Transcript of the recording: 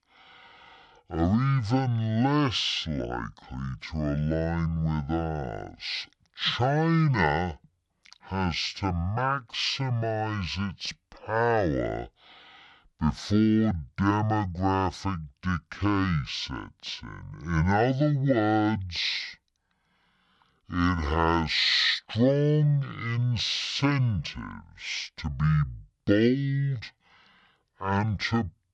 are even less likely to align with ours. China has to maximise its power before demographic decay sets in. In other words, it has strong incentives to be bold and to